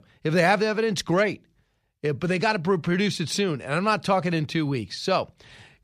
if they have the evidence great it, but they got to pro- produce it soon and i'm not talking in two weeks so